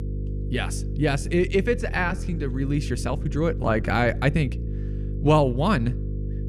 Yes. Yes. If it's asking to release yourself who drew it, like I, I think, well, one,